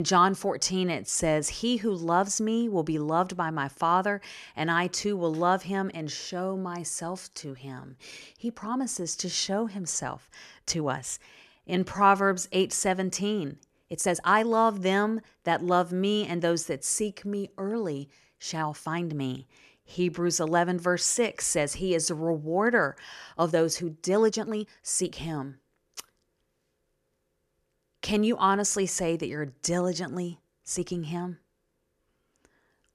John fourteen it says, He who loves me will be loved by my Father, and I too will love him and show myself to him. He promises to show himself to us. In Proverbs eight seventeen, it says, I love them that love me, and those that seek me early shall find me. Hebrews eleven verse six says he is a rewarder of those who diligently seek him. Can you honestly say that you're diligently seeking him,